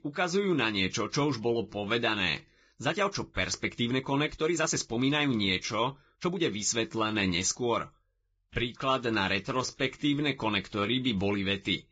ukazujú na niečo, čo už bolo povedané, zatiaľ čo perspektívne konektory zase spomínajú niečo, čo bude vysvetlené neskôr. Príklad na retrospektívne konektory by boli vety.